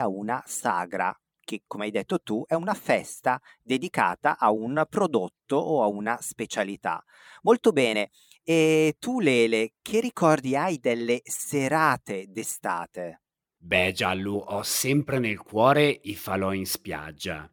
a una sagra, che come hai detto tu è una festa dedicata a un prodotto o a una specialità. Molto bene, e tu Lele che ricordi hai delle serate d'estate? Beh, Giallo, ho sempre nel cuore i falò in spiaggia.